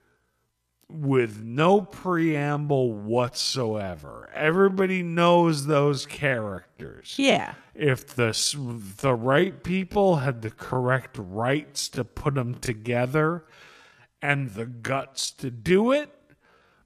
with no preamble whatsoever. Everybody knows those characters. Yeah, if the, the right people had the correct rights to put them together and the guts to do it,